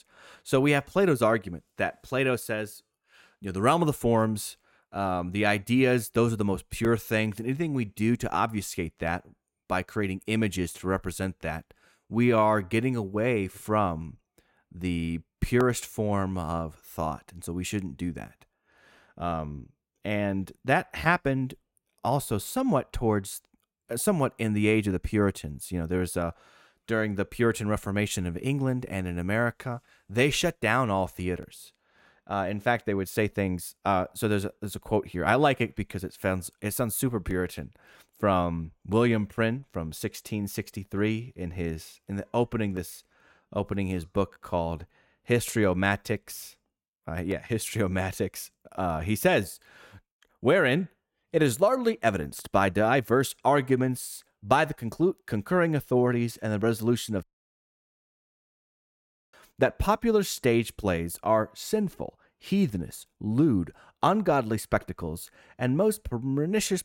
So, we have Plato's argument that Plato says, you know, the realm of the forms, um, the ideas, those are the most pure things. And anything we do to obfuscate that by creating images to represent that, we are getting away from the purest form of thought, and so we shouldn't do that. Um, and that happened also somewhat towards, somewhat in the age of the Puritans. You know, there's a, during the Puritan Reformation of England and in America, they shut down all theaters. Uh, in fact, they would say things, uh, so there's a, there's a quote here. I like it because it sounds it's found super Puritan, from William Prynne from 1663 in his, in the opening, this opening his book called histriomatics. Uh, yeah, uh, he says, wherein it is largely evidenced by diverse arguments by the conclu- concurring authorities and the resolution of that popular stage plays are sinful, heathenish, lewd, ungodly spectacles, and most pernicious